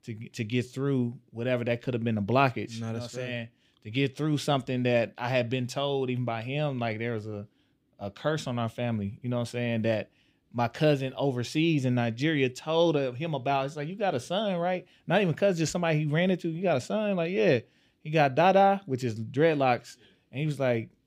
to to get through whatever that could have been a blockage you Not know what I'm saying great. to get through something that I had been told even by him like there was a a curse on our family. You know what I'm saying? That my cousin overseas in Nigeria told him about, it's like, you got a son, right? Not even because just somebody he ran into. You got a son? Like, yeah. He got Dada, which is dreadlocks. And he was like,